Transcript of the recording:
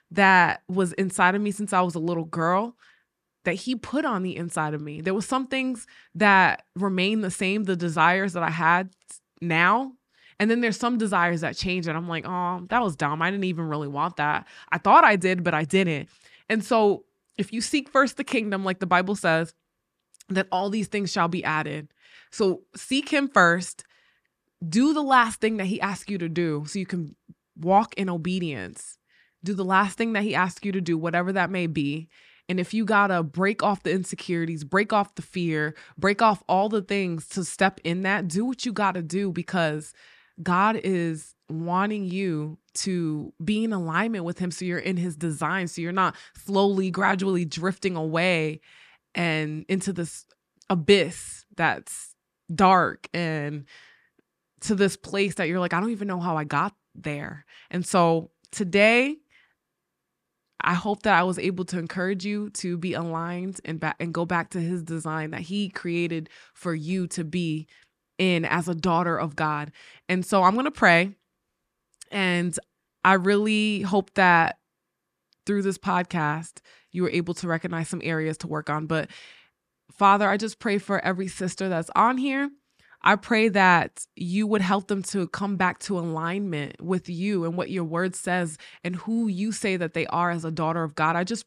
That was inside of me since I was a little girl that he put on the inside of me. There were some things that remain the same, the desires that I had now. And then there's some desires that change. And I'm like, oh, that was dumb. I didn't even really want that. I thought I did, but I didn't. And so if you seek first the kingdom, like the Bible says, that all these things shall be added. So seek him first, do the last thing that he asks you to do so you can walk in obedience do the last thing that he asked you to do whatever that may be and if you got to break off the insecurities break off the fear break off all the things to step in that do what you got to do because god is wanting you to be in alignment with him so you're in his design so you're not slowly gradually drifting away and into this abyss that's dark and to this place that you're like I don't even know how I got there and so today I hope that I was able to encourage you to be aligned and, back and go back to his design that he created for you to be in as a daughter of God. And so I'm going to pray. And I really hope that through this podcast, you were able to recognize some areas to work on. But Father, I just pray for every sister that's on here. I pray that you would help them to come back to alignment with you and what your word says and who you say that they are as a daughter of God. I just